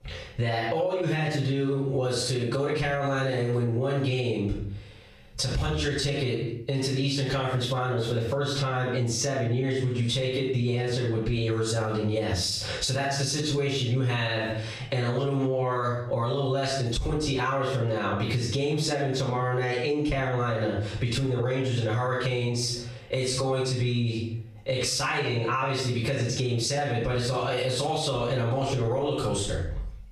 That all you had to do was to go to Carolina and win one game to punch your ticket into the Eastern Conference Finals for the first time in seven years. Would you take it? The answer would be a resounding yes. So that's the situation you have, in a little more or a little less than twenty hours from now, because Game Seven tomorrow night in Carolina between the Rangers and the Hurricanes, it's going to be exciting, obviously, because it's Game Seven, but it's a, it's also an emotional roller coaster